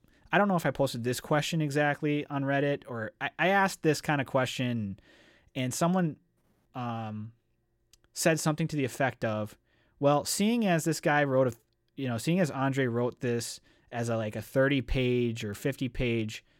I don't know if I posted this question exactly on Reddit, or I, I asked this kind of question, and someone um, said something to the effect of, "Well, seeing as this guy wrote a, you know, seeing as Andre wrote this as a like a thirty-page or fifty-page